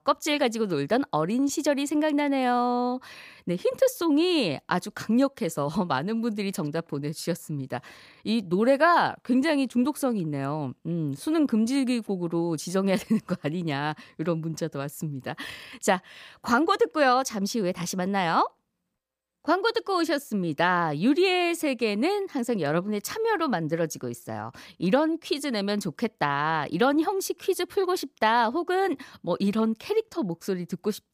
껍질 가지고 놀던 어린 시절이 생각나네요. 네, 힌트송이 아주 강력해서 많은 분들이 정답 보내주셨습니다. 이 노래가 굉장히 중독성이 있네요. 음, 수능금지 곡으로 지정해야 되는 거 아니냐, 이런 문자도 왔습니다. 자, 광고 듣고요. 잠시 후에 다시 만나요. 광고 듣고 오셨습니다. 유리의 세계는 항상 여러분의 참여로 만들어지고 있어요. 이런 퀴즈 내면 좋겠다. 이런 형식 퀴즈 풀고 싶다. 혹은 뭐 이런 캐릭터 목소리 듣고